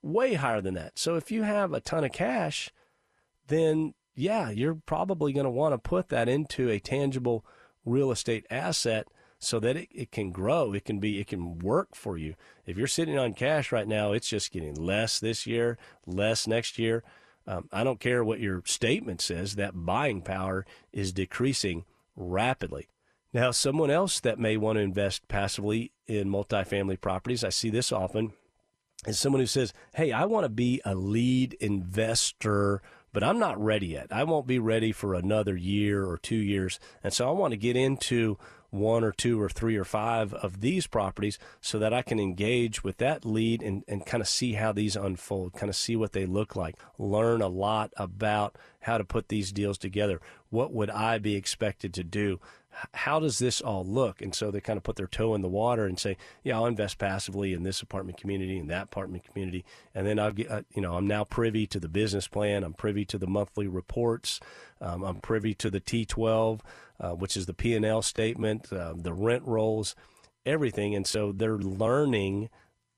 way higher than that. So if you have a ton of cash, then yeah, you're probably going to want to put that into a tangible real estate asset so that it, it can grow. It can be, it can work for you. If you're sitting on cash right now, it's just getting less this year, less next year. Um, I don't care what your statement says, that buying power is decreasing rapidly. Now, someone else that may want to invest passively in multifamily properties, I see this often, is someone who says, Hey, I want to be a lead investor. But I'm not ready yet. I won't be ready for another year or two years. And so I want to get into one or two or three or five of these properties so that I can engage with that lead and, and kind of see how these unfold, kind of see what they look like, learn a lot about how to put these deals together. What would I be expected to do? how does this all look and so they kind of put their toe in the water and say yeah I'll invest passively in this apartment community and that apartment community and then I'll get uh, you know I'm now privy to the business plan I'm privy to the monthly reports um, I'm privy to the T12 uh, which is the P&L statement uh, the rent rolls everything and so they're learning